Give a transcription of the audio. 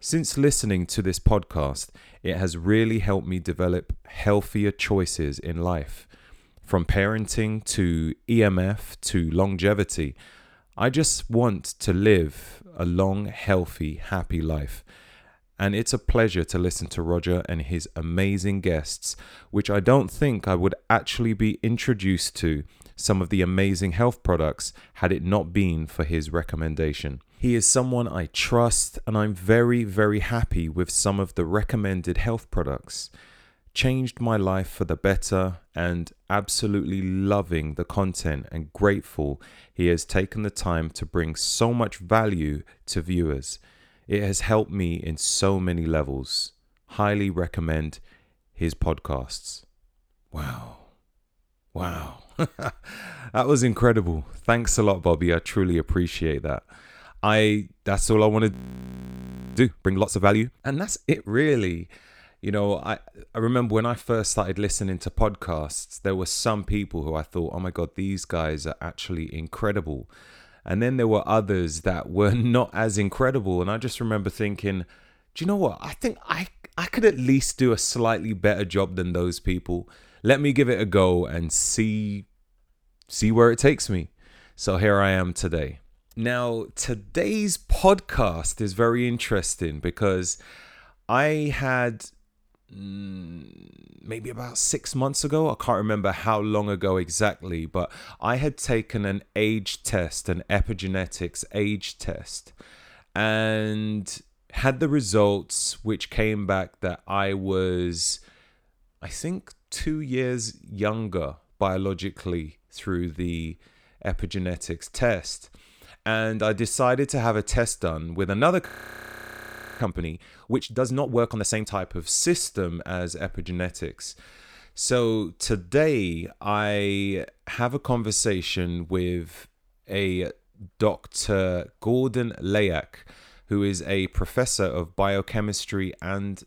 Since listening to this podcast, it has really helped me develop healthier choices in life. From parenting to EMF to longevity, I just want to live a long, healthy, happy life. And it's a pleasure to listen to Roger and his amazing guests, which I don't think I would actually be introduced to. Some of the amazing health products had it not been for his recommendation. He is someone I trust, and I'm very, very happy with some of the recommended health products. Changed my life for the better, and absolutely loving the content. And grateful he has taken the time to bring so much value to viewers. It has helped me in so many levels. Highly recommend his podcasts. Wow. Wow. that was incredible. Thanks a lot Bobby. I truly appreciate that. I that's all I want to do. Bring lots of value. And that's it really. You know, I I remember when I first started listening to podcasts, there were some people who I thought, oh my god, these guys are actually incredible. And then there were others that were not as incredible, and I just remember thinking, do you know what? I think I I could at least do a slightly better job than those people. Let me give it a go and see see where it takes me. So here I am today. Now today's podcast is very interesting because I had maybe about 6 months ago, I can't remember how long ago exactly, but I had taken an age test, an epigenetics age test and had the results which came back that I was I think two years younger biologically through the epigenetics test and i decided to have a test done with another company which does not work on the same type of system as epigenetics so today i have a conversation with a dr gordon layak who is a professor of biochemistry and